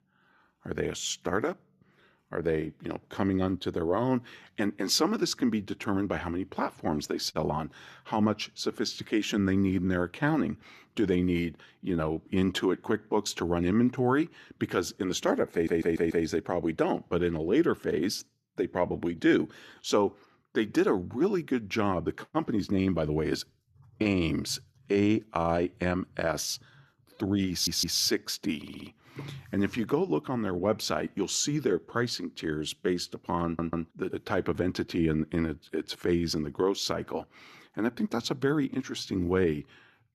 Are they a startup? Are they you know, coming onto their own? And, and some of this can be determined by how many platforms they sell on, how much sophistication they need in their accounting. Do they need you know Intuit QuickBooks to run inventory? Because in the startup phase they probably don't, but in a later phase, they probably do. So they did a really good job. The company's name, by the way, is Ames, A-I-M-S 360. And if you go look on their website, you'll see their pricing tiers based upon the type of entity and in, in its, its phase in the growth cycle. And I think that's a very interesting way